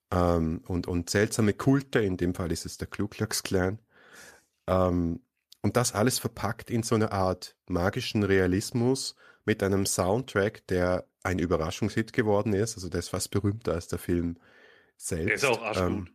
und und seltsame Kulte. In dem Fall ist es der Ähm Und das alles verpackt in so eine Art magischen Realismus mit einem Soundtrack, der ein Überraschungshit geworden ist. Also der ist fast berühmter als der Film selbst. Der ist auch arsch gut. Ähm,